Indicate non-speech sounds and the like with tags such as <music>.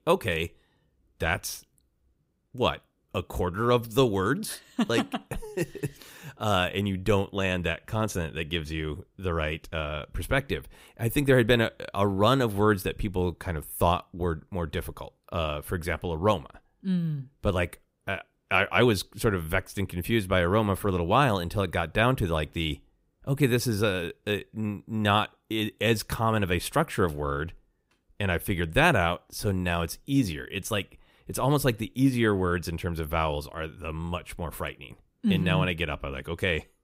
okay, that's what a quarter of the words, like, <laughs> <laughs> uh, and you don't land that consonant that gives you the right uh, perspective. i think there had been a, a run of words that people kind of thought were more difficult, uh, for example, aroma. Mm. But like I, I was sort of vexed and confused by aroma for a little while until it got down to the, like the, okay, this is a, a not as common of a structure of word, and I figured that out. So now it's easier. It's like it's almost like the easier words in terms of vowels are the much more frightening. Mm-hmm. And now when I get up, I'm like, okay,